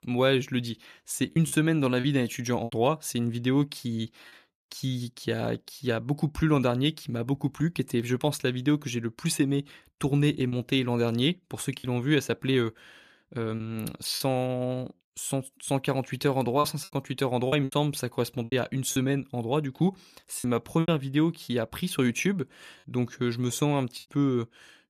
moi ouais, je le dis, c'est une semaine dans la vie d'un étudiant en droit. C'est une vidéo qui, qui, qui, a, qui a beaucoup plu l'an dernier, qui m'a beaucoup plu, qui était, je pense, la vidéo que j'ai le plus aimé tourner et monter l'an dernier. Pour ceux qui l'ont vu, elle s'appelait euh, 100, 100, 148 heures en droit, 158 heures en droit, il me semble, ça correspondait à une semaine en droit. Du coup, c'est ma première vidéo qui a pris sur YouTube, donc euh, je me sens un petit peu. Euh,